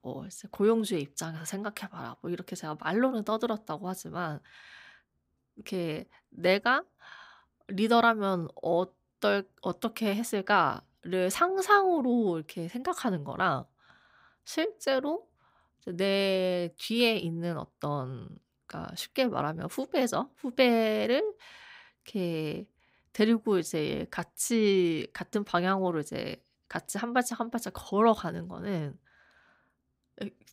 고용주의 입장에서 생각해봐라. 뭐 이렇게 제가 말로는 떠들었다고 하지만, 이렇게 내가 리더라면 어떨, 어떻게 했을까를 상상으로 이렇게 생각하는 거랑, 실제로 내 뒤에 있는 어떤가 그러니까 쉽게 말하면 후배죠. 후배를 이렇게 데리고 이제 같이 같은 방향으로 이제 같이 한 발짝 한 발짝 걸어가는 거는